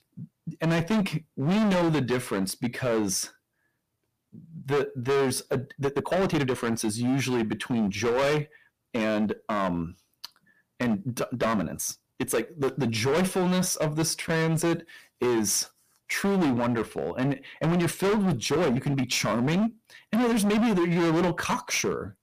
and I think we know the difference because the there's a the, the qualitative difference is usually between joy and um, and d- dominance. It's like the, the joyfulness of this transit is truly wonderful. And and when you're filled with joy, you can be charming. And there's maybe that you're a little cocksure,